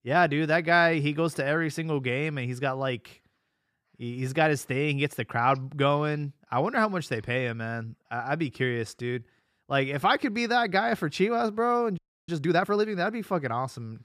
yeah, dude, that guy, he goes to every single game and he's got like he, he's got his thing, gets the crowd going. I wonder how much they pay him, man. I, I'd be curious, dude. Like if I could be that guy for Chiwas, bro, and just do that for a living, that'd be fucking awesome.